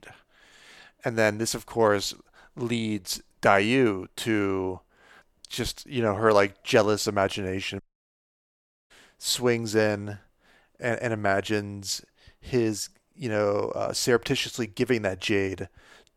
And then this of course leads Dayu to just, you know, her like jealous imagination immediately swings in and, and imagines his you know uh, surreptitiously giving that jade